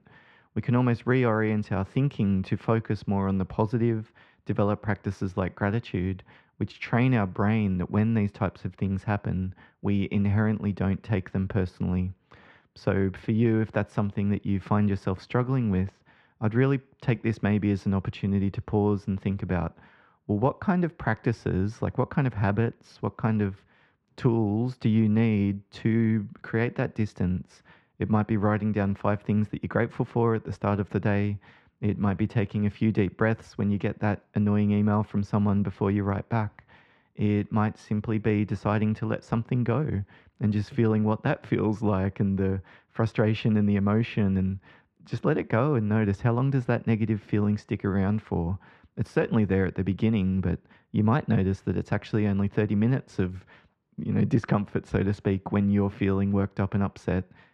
We can almost reorient our thinking to focus more on the positive, develop practices like gratitude, which train our brain that when these types of things happen, we inherently don't take them personally. So, for you, if that's something that you find yourself struggling with, I'd really take this maybe as an opportunity to pause and think about well, what kind of practices, like what kind of habits, what kind of tools do you need to create that distance? It might be writing down five things that you're grateful for at the start of the day, it might be taking a few deep breaths when you get that annoying email from someone before you write back. It might simply be deciding to let something go and just feeling what that feels like and the frustration and the emotion and just let it go and notice how long does that negative feeling stick around for? It's certainly there at the beginning, but you might notice that it's actually only 30 minutes of you know discomfort, so to speak, when you're feeling worked up and upset.